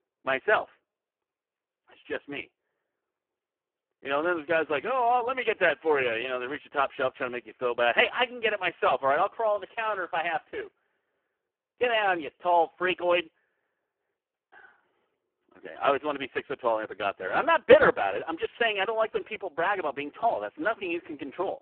myself it's just me you know and then this guy's like oh I'll, let me get that for you you know they reach the top shelf trying to make you feel bad hey i can get it myself all right i'll crawl on the counter if i have to get down you tall freakoid okay i always wanted to be six foot tall and never got there and i'm not bitter about it i'm just saying i don't like when people brag about being tall that's nothing you can control